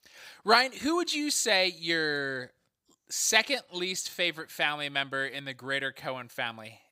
Ryan, who would you say your second least favorite family member in the greater Cohen family